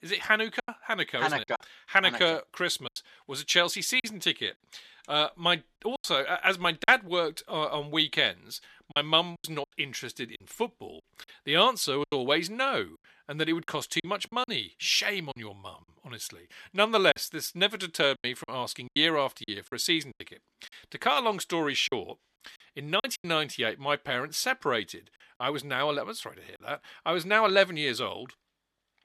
is it Hanukkah? Hanukkah, Hanukkah. isn't it? Hanukkah, Hanukkah Christmas was a Chelsea season ticket. My also as my dad worked uh, on weekends, my mum was not interested in football. The answer was always no, and that it would cost too much money. Shame on your mum, honestly. Nonetheless, this never deterred me from asking year after year for a season ticket. To cut a long story short, in nineteen ninety eight, my parents separated. I was now eleven. Sorry to hear that. I was now eleven years old,